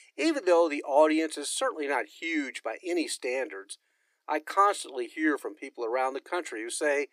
even though the audience is certainly not huge by any standards, I constantly hear from people around the country who say